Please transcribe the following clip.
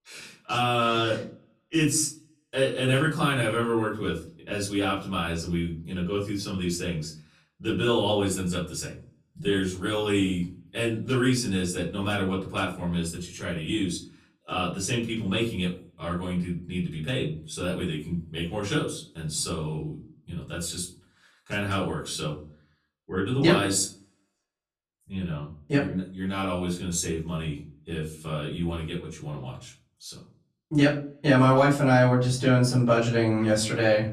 uh, it's and every client I've ever worked with, as we optimize and we you know go through some of these things, the bill always ends up the same. There's really, and the reason is that no matter what the platform is that you try to use, uh, the same people making it are going to need to be paid, so that way they can make more shows, and so you know that's just. Kind of how it works. So word to the yep. wise, you know, yep. you're, not, you're not always going to save money if uh, you want to get what you want to watch. So. Yep. Yeah. My wife and I were just doing some budgeting yesterday